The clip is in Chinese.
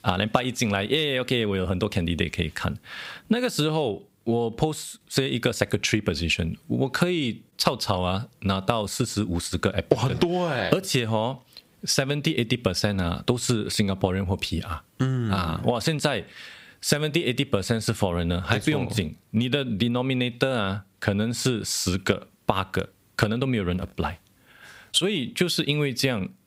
啊，连拜一进来，耶、哎、，OK，我有很多 candidate 可以看。那个时候我 post 这一个 secretary position，我可以抄抄啊，拿到四十五十个 app，对、欸，而且哈，seventy eighty percent 啊，都是新加坡人或 PR。嗯啊，哇！现在 seventy eighty percent 是 foreigner，还不用紧。你的 denominator 啊，可能是十个、八个，可能都没有人 apply。所以就是因为这样